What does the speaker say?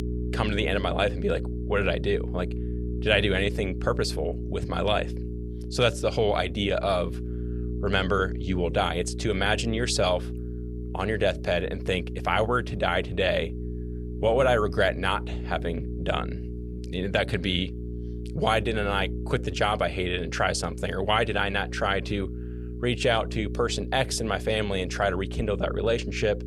come to the end of my life and be like, what did I do? Like, did I do anything purposeful with my life? So that's the whole idea of Remember, you will die. It's to imagine yourself on your deathbed and think if I were to die today, what would I regret not having done? You know, that could be why didn't I quit the job I hated and try something? Or why did I not try to reach out to person X in my family and try to rekindle that relationship?